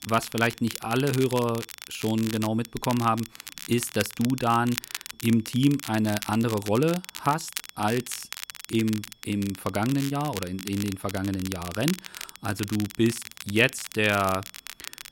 was vielleicht nicht alle Hörer schon genau mitbekommen haben, ist, dass du dann im Team eine andere Rolle hast als im, im vergangenen Jahr oder in, in den vergangenen Jahren. Also du bist jetzt der